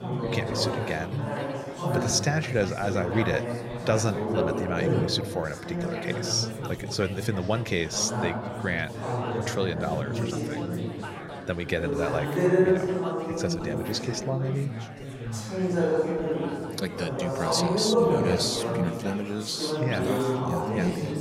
you can't be sued again. But the statute as, as I read it, doesn't limit the amount you can be sued for in a particular case. Like so, if in the one case they grant a trillion dollars or something, then we get into that like you know excessive damages case law maybe, like the due process notice yeah. punitive damages yeah. stuff. Yeah, yeah, maybe.